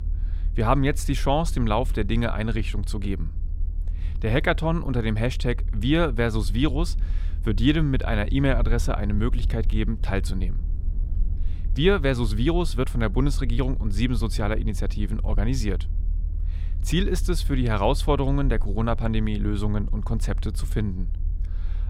Wir haben jetzt die Chance, dem Lauf der Dinge eine Richtung zu geben. Der Hackathon unter dem Hashtag Wir versus Virus wird jedem mit einer E-Mail-Adresse eine Möglichkeit geben, teilzunehmen. Wir versus Virus wird von der Bundesregierung und sieben sozialer Initiativen organisiert. Ziel ist es, für die Herausforderungen der Corona-Pandemie Lösungen und Konzepte zu finden.